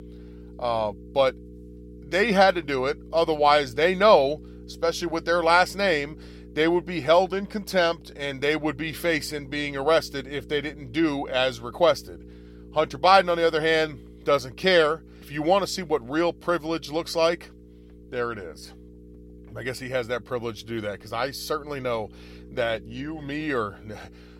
Uh, but they had to do it. Otherwise, they know, especially with their last name, they would be held in contempt and they would be facing being arrested if they didn't do as requested. Hunter Biden, on the other hand, doesn't care. If you want to see what real privilege looks like, there it is. I guess he has that privilege to do that because I certainly know that you, me, or n-